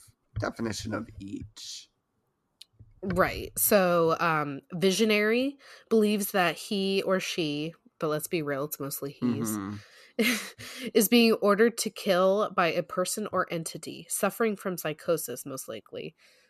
definition of each? Right. So um, visionary believes that he or she, but let's be real, it's mostly he's, mm-hmm. is being ordered to kill by a person or entity suffering from psychosis, most likely.